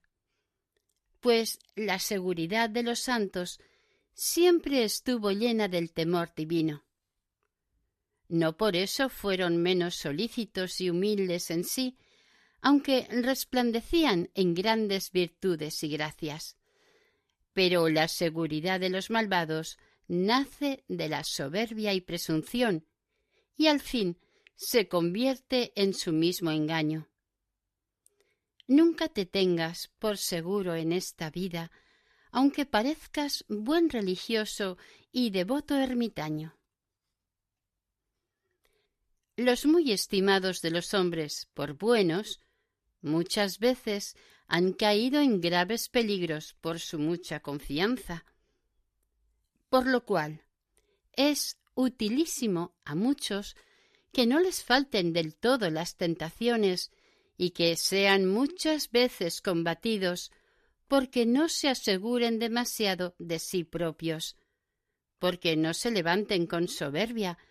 pues la seguridad de los santos siempre estuvo llena del temor divino. No por eso fueron menos solícitos y humildes en sí, aunque resplandecían en grandes virtudes y gracias. Pero la seguridad de los malvados nace de la soberbia y presunción, y al fin se convierte en su mismo engaño. Nunca te tengas por seguro en esta vida aunque parezcas buen religioso y devoto ermitaño. Los muy estimados de los hombres por buenos muchas veces han caído en graves peligros por su mucha confianza, por lo cual es utilísimo a muchos que no les falten del todo las tentaciones y que sean muchas veces combatidos porque no se aseguren demasiado de sí propios, porque no se levanten con soberbia,